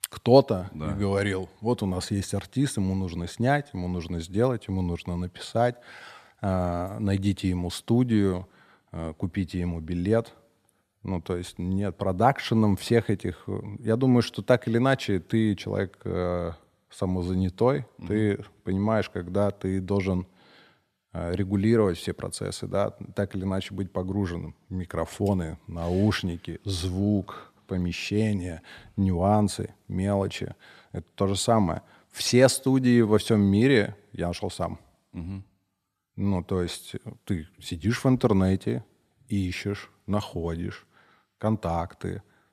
кто-то да. и говорил, вот у нас есть артист, ему нужно снять, ему нужно сделать, ему нужно написать. А, найдите ему студию а, купите ему билет ну то есть нет продакшеном всех этих я думаю что так или иначе ты человек а, самозанятой mm-hmm. ты понимаешь когда ты должен а, регулировать все процессы да так или иначе быть погруженным микрофоны наушники звук помещение нюансы мелочи это то же самое все студии во всем мире я нашел сам mm-hmm. Ну, то есть ты сидишь в интернете, ищешь, находишь контакты,